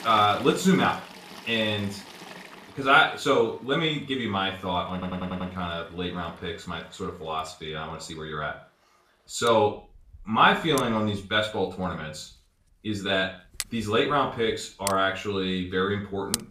uh, let's zoom out and because I. So let me give you my thought on kind of late round picks. My sort of philosophy. And I want to see where you're at. So, my feeling on these best ball tournaments is that these late round picks are actually very important